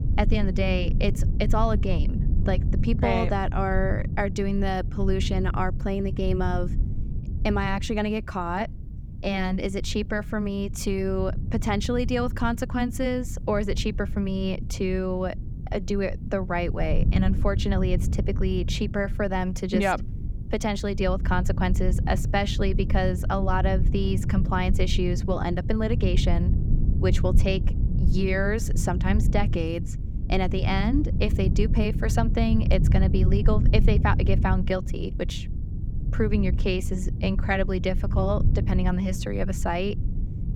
at the end of the day, it's it's all a game. Like the people hey. that are are doing the pollution are playing the game of am I actually going to get caught and is it cheaper for me to potentially deal with consequences or is it cheaper for me to uh, do it the right way? And unfortunately, it's typically cheaper for them to just yep. potentially deal with consequences, especially because a lot of these compliance issues will end up in litigation, which will take years, sometimes decades and at the end if they do pay for something it's going to be legal if they fo- get found guilty which proving your case is incredibly difficult depending on the history of a site